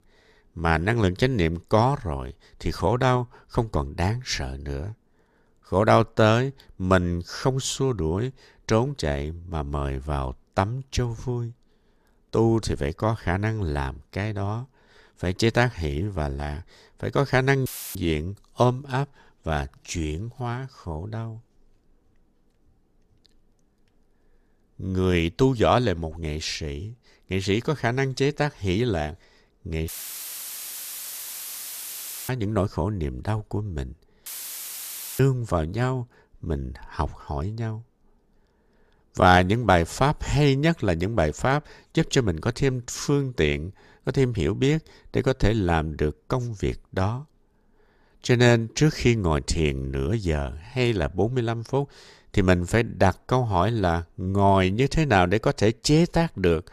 mà năng lượng chánh niệm có rồi thì khổ đau không còn đáng sợ nữa. Khổ đau tới mình không xua đuổi, trốn chạy mà mời vào tắm châu vui. Tu thì phải có khả năng làm cái đó, phải chế tác hỷ và lạc, phải có khả năng diện, ôm áp và chuyển hóa khổ đau. Người tu giỏi là một nghệ sĩ. Nghệ sĩ có khả năng chế tác hỷ lạc, nghệ những nỗi khổ niềm đau của mình nương vào nhau mình học hỏi nhau và những bài pháp hay nhất là những bài pháp giúp cho mình có thêm phương tiện có thêm hiểu biết để có thể làm được công việc đó cho nên trước khi ngồi thiền nửa giờ hay là 45 phút thì mình phải đặt câu hỏi là ngồi như thế nào để có thể chế tác được